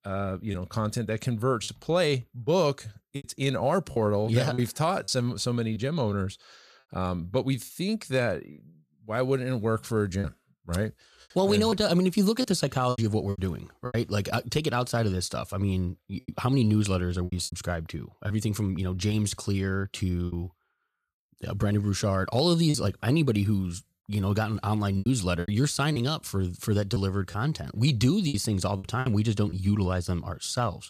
uh you know content that converts play book it's in our portal yeah. that we've taught some so many gym owners um but we think that why wouldn't it work for a gym right well we and, know it does i mean if you look at the psychology of what we're doing right like take it outside of this stuff i mean how many newsletters are we subscribed to everything from you know james clear to yeah, Brandon Bouchard, all of these, like anybody who's, you know, got an online newsletter, you're signing up for, for that delivered content. We do these things all the time. We just don't utilize them ourselves.